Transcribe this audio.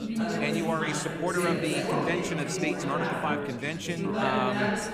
and you are a supporter of the Convention of States, and Article Five Convention, um,